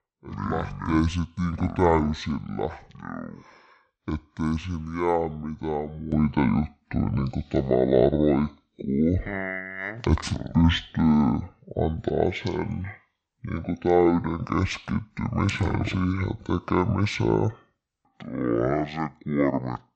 niin, lähtee niin, sitten niinku täysillä. Että ei siinä jää mitään muita juttuja niinku tavallaan roikkuu. Mm. Että pystyy antaa sen niinku täyden keskittymisen Joo. siihen tekemiseen. Onhan se